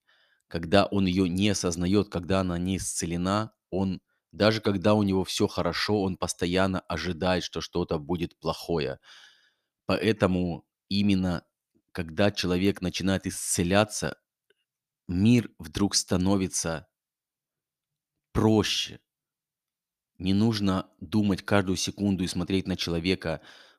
когда он ее не осознает, когда она не исцелена, он даже когда у него все хорошо, он постоянно ожидает, что что-то будет плохое. Поэтому именно когда человек начинает исцеляться, мир вдруг становится проще. Не нужно думать каждую секунду и смотреть на человека,